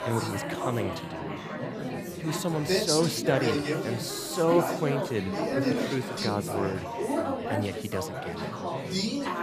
and what he was coming to do. He was someone so studied and so acquainted with the truth of God's word, and yet he doesn't get it.